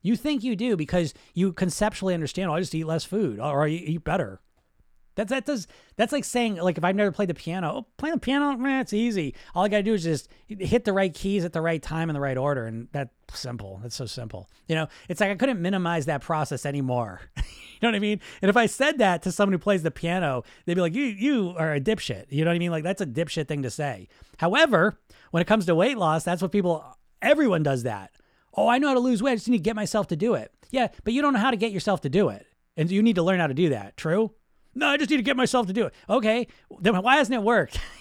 You think you do because you conceptually understand well, I just eat less food or I eat better. That, that does, that's like saying, like, if I've never played the piano, oh, playing the piano, man, it's easy. All I got to do is just hit the right keys at the right time in the right order. And that's simple. That's so simple. You know, it's like I couldn't minimize that process anymore. you know what I mean? And if I said that to someone who plays the piano, they'd be like, you, you are a dipshit. You know what I mean? Like, that's a dipshit thing to say. However, when it comes to weight loss, that's what people, everyone does that. Oh, I know how to lose weight. I just need to get myself to do it. Yeah, but you don't know how to get yourself to do it. And you need to learn how to do that. True? No, I just need to get myself to do it. Okay, then why hasn't it worked?